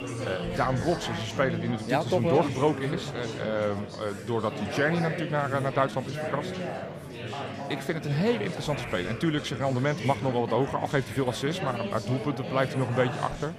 Daan Rotsen is een speler die natuurlijk ja, dit seizoen doorgebroken is. Uh, uh, doordat die Charny natuurlijk naar, uh, naar Duitsland is verkast. Ik vind het een hele interessante speler. En natuurlijk zijn rendement mag nog wel wat hoger. Al geeft hij veel assist, maar, maar het doelpunten blijft hij nog een beetje achter.